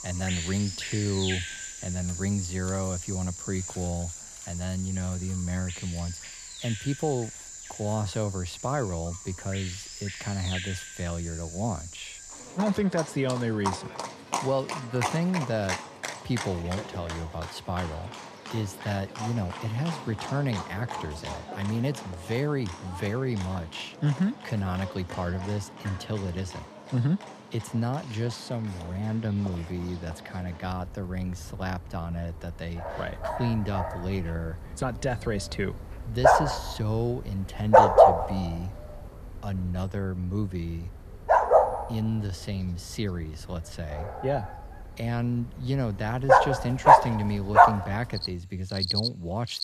And then Ring 2, and then Ring 0, if you want a prequel, and then, you know, the American ones. And people gloss over Spiral because it kind of had this failure to launch. I don't think that's the only reason. Well, the thing that people won't tell you about Spiral is that, you know, it has returning actors in it. I mean, it's very, very much mm-hmm. canonically part of this until it isn't. Mm hmm. It's not just some random movie that's kind of got the ring slapped on it that they right. cleaned up later. It's not Death Race 2. This is so intended to be another movie in the same series, let's say. Yeah. And, you know, that is just interesting to me looking back at these because I don't watch